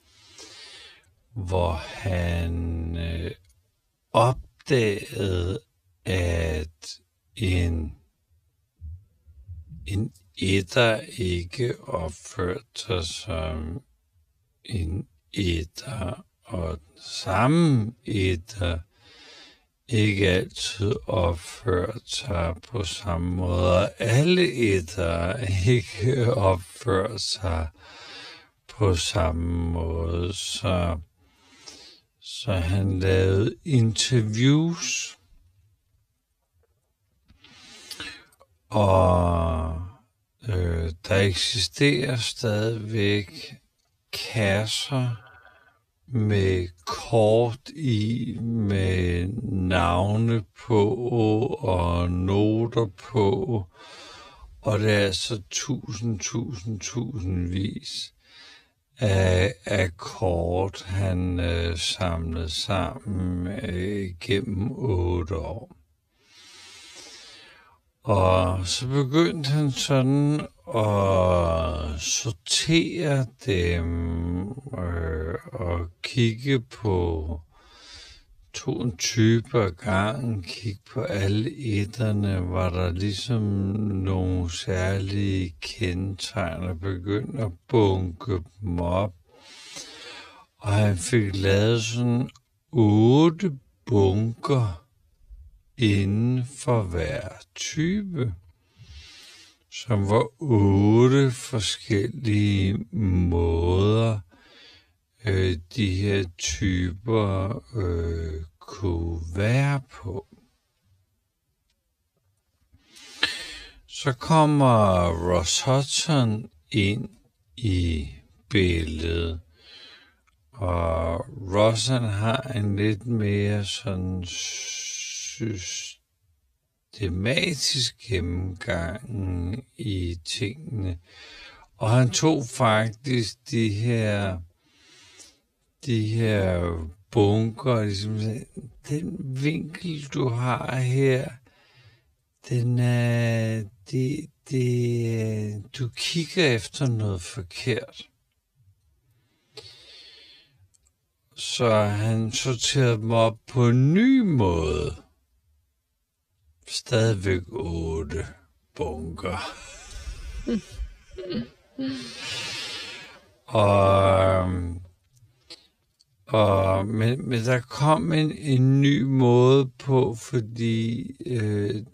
hvor han opdagede, at en, en etter ikke opførte sig som en etter, og den samme etter ikke altid opførte sig på samme måde, og alle etter ikke opførte sig på samme måde. Så, så han lavede interviews, og øh, der eksisterer stadigvæk kasser med kort i, med navne på og noter på, og det er altså tusind, tusind, tusindvis af kort, han øh, samlede sammen øh, gennem 8 år. Og så begyndte han sådan at sortere dem øh, og kigge på tog en type af gangen, kiggede på alle etterne, var der ligesom nogle særlige kendetegn, og begyndte at bunke dem op. Og han fik lavet sådan otte bunker inden for hver type, som var otte forskellige måder, øh, de her typer øh, kunne være på. Så kommer Ross Hudson ind i billedet, og Ross han har en lidt mere sådan systematisk gennemgang i tingene, og han tog faktisk de her de her bunker, ligesom sagde, den vinkel du har her, den er. Det, det, du kigger efter noget forkert. Så han sorterede dem op på en ny måde. Stadigvæk otte bunker. og, og, men, men der kom en, en ny måde på, fordi